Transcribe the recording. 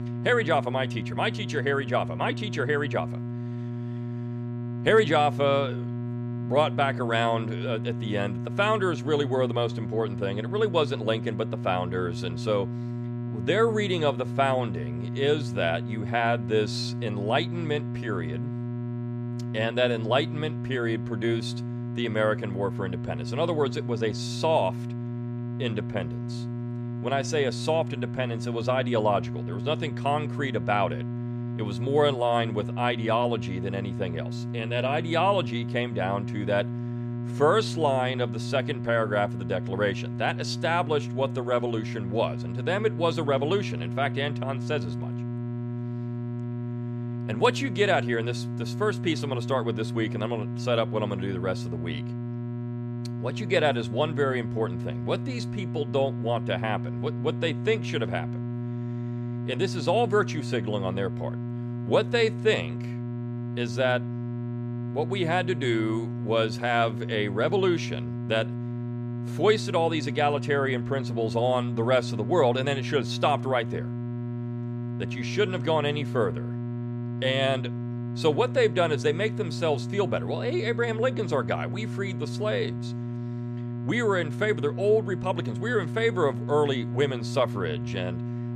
harry jaffa my teacher my teacher harry jaffa my teacher harry jaffa harry jaffa brought back around uh, at the end that the founders really were the most important thing and it really wasn't lincoln but the founders and so their reading of the founding is that you had this Enlightenment period, and that Enlightenment period produced the American War for Independence. In other words, it was a soft independence. When I say a soft independence, it was ideological. There was nothing concrete about it, it was more in line with ideology than anything else. And that ideology came down to that. First line of the second paragraph of the declaration that established what the revolution was, and to them, it was a revolution. In fact, Anton says as much. And what you get out here in this, this first piece, I'm going to start with this week, and I'm going to set up what I'm going to do the rest of the week. What you get out is one very important thing what these people don't want to happen, what, what they think should have happened, and this is all virtue signaling on their part. What they think is that. What we had to do was have a revolution that foisted all these egalitarian principles on the rest of the world, and then it should have stopped right there that you shouldn't have gone any further and so what they've done is they make themselves feel better. Well, hey, Abraham Lincoln's our guy, we freed the slaves. We were in favor they're old Republicans, we were in favor of early women's suffrage and